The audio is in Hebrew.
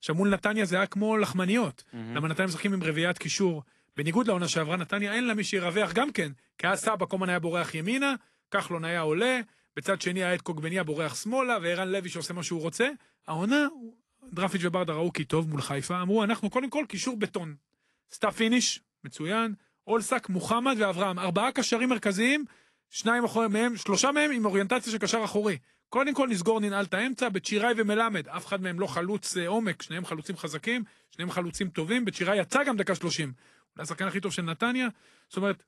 שמול נתניה זה היה כמו לחמניות. למה נתניה משחקים עם רביעיית קישור. בניגוד לעונה שעברה נתניה, אין לה מי שירווח גם כן, כי אז סבא קומן היה בורח ימינה, כחלון היה עולה, בצד שני היה את קוגבנייה בורח שמאלה, וערן לוי שעושה מה שהוא רוצה. העונה, הוא... דרפיץ' וברדה ראו כי טוב מול חיפה, אמרו אנחנו קודם כל קישור בטון. סטאפ פיניש, מצוין, אולסק, מוחמד ואברהם, ארבעה קשרים מרכזיים, שניים אחורי מהם, שלושה מהם עם אוריינטציה של קשר אחורי. קודם כל נסגור ננעל את האמצע, בתשיריי ומלמד, אף אחד השחקן הכי טוב של נתניה, זאת אומרת,